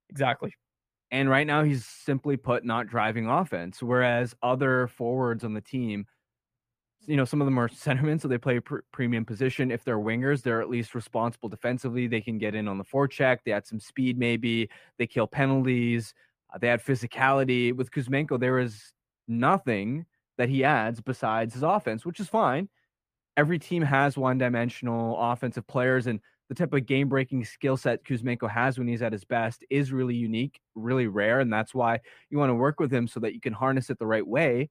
Exactly. And right now, he's simply put not driving offense, whereas other forwards on the team. You know, some of them are centermen, so they play a pr- premium position. If they're wingers, they're at least responsible defensively. They can get in on the four check, they add some speed, maybe they kill penalties, uh, they add physicality. With Kuzmenko, there is nothing that he adds besides his offense, which is fine. Every team has one dimensional offensive players, and the type of game breaking skill set Kuzmenko has when he's at his best is really unique, really rare. And that's why you want to work with him so that you can harness it the right way,